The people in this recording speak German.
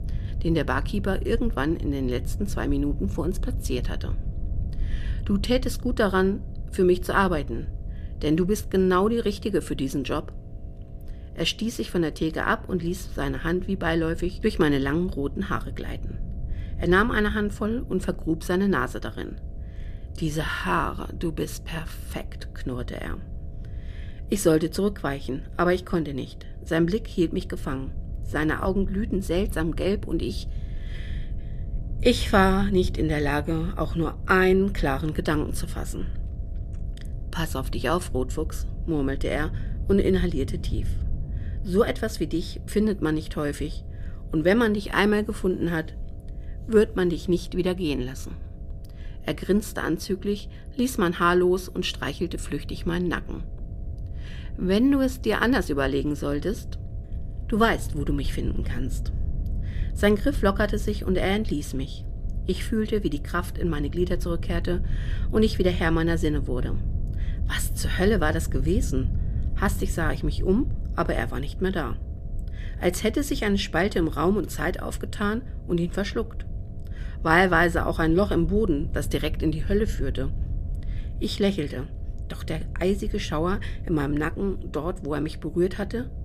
den der Barkeeper irgendwann in den letzten zwei Minuten vor uns platziert hatte. Du tätest gut daran, für mich zu arbeiten, denn du bist genau die Richtige für diesen Job. Er stieß sich von der Theke ab und ließ seine Hand wie beiläufig durch meine langen roten Haare gleiten. Er nahm eine Handvoll und vergrub seine Nase darin. Diese Haare, du bist perfekt, knurrte er. Ich sollte zurückweichen, aber ich konnte nicht. Sein Blick hielt mich gefangen seine Augen glühten seltsam gelb und ich. Ich war nicht in der Lage, auch nur einen klaren Gedanken zu fassen. Pass auf dich auf, Rotfuchs, murmelte er und inhalierte tief. So etwas wie dich findet man nicht häufig, und wenn man dich einmal gefunden hat, wird man dich nicht wieder gehen lassen. Er grinste anzüglich, ließ mein Haar los und streichelte flüchtig meinen Nacken. Wenn du es dir anders überlegen solltest, Du weißt, wo du mich finden kannst. Sein Griff lockerte sich und er entließ mich. Ich fühlte, wie die Kraft in meine Glieder zurückkehrte und ich wieder Herr meiner Sinne wurde. Was zur Hölle war das gewesen? Hastig sah ich mich um, aber er war nicht mehr da. Als hätte sich eine Spalte im Raum und Zeit aufgetan und ihn verschluckt. Wahlweise auch ein Loch im Boden, das direkt in die Hölle führte. Ich lächelte, doch der eisige Schauer in meinem Nacken dort, wo er mich berührt hatte,